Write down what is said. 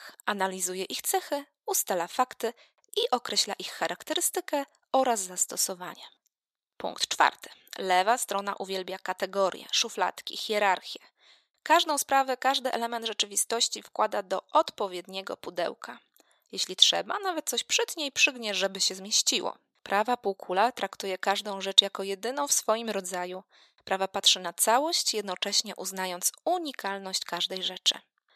analizuje ich cechy, ustala fakty i określa ich charakterystykę oraz zastosowanie. Punkt czwarty. Lewa strona uwielbia kategorie, szufladki, hierarchię. Każdą sprawę, każdy element rzeczywistości wkłada do odpowiedniego pudełka. Jeśli trzeba, nawet coś przytnie i przygnie, żeby się zmieściło. Prawa półkula traktuje każdą rzecz jako jedyną w swoim rodzaju. Prawa patrzy na całość, jednocześnie uznając unikalność każdej rzeczy.